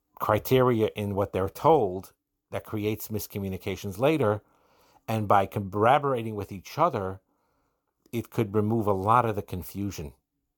criteria in what they're told that creates miscommunications later, and by corroborating with each other, it could remove a lot of the confusion.